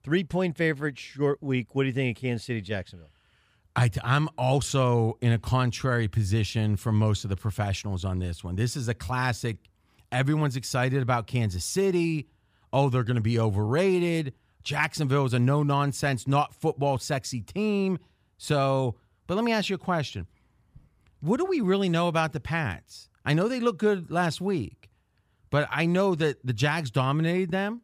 three-point favorite, short week. What do you think of Kansas City, Jacksonville? I, I'm also in a contrary position from most of the professionals on this one. This is a classic. Everyone's excited about Kansas City. Oh, they're going to be overrated. Jacksonville is a no-nonsense, not football, sexy team. So, but let me ask you a question: What do we really know about the Pats? I know they looked good last week. But I know that the Jags dominated them.